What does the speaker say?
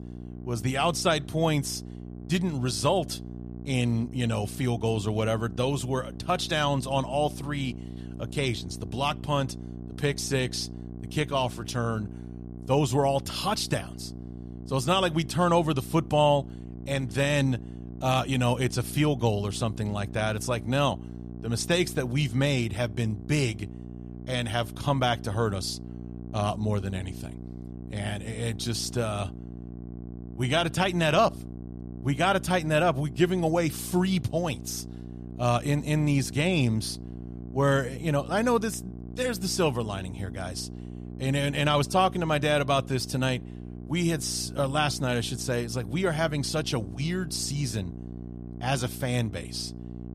Was the outside points didn't result in, you know, field goals or whatever. Those were touchdowns on all three occasions. The block punt, the pick six, the kickoff return, those were all touchdowns. So it's not like we turn over the football and then uh you know it's a field goal or something like that it's like no the mistakes that we've made have been big and have come back to hurt us uh, more than anything and it, it just uh, we got to tighten that up we got to tighten that up we're giving away free points uh in in these games where you know i know this there's the silver lining here guys and and, and i was talking to my dad about this tonight we had uh, last night i should say it's like we are having such a weird season as a fan base